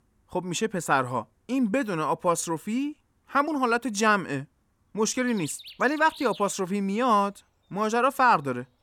خب میشه پسرها این بدون آپاستروفی همون حالت جمعه مشکلی نیست ولی وقتی آپاستروفی میاد ماجرا فرق داره